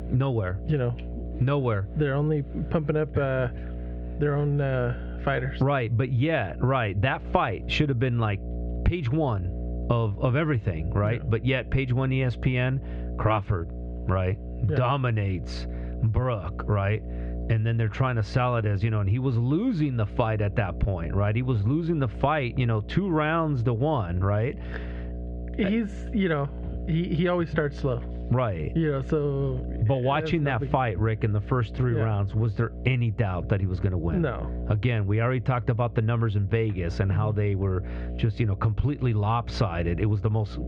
nowhere, you know, nowhere. They're only pumping up uh, their own uh, fighters, right? But yet, right, that fight should have been like page one of, of everything, right? Yeah. But yet, page one ESPN, Crawford, right? Yeah. Dominates Brooke, right? And then they're trying to sell it as, you know, and he was losing the fight at that point, right? He was losing the fight, you know, two rounds to one, right? He's, you know, he, he always starts slow. Right. You know, so. But watching that be- fight, Rick, in the first three yeah. rounds, was there any doubt that he was going to win? No. Again, we already talked about the numbers in Vegas and how mm-hmm. they were just, you know, completely lopsided. It was the most